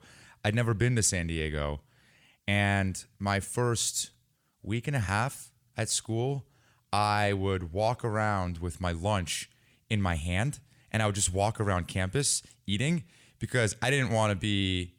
I'd never been to San Diego. And my first week and a half at school, I would walk around with my lunch in my hand. And I would just walk around campus eating because I didn't want to be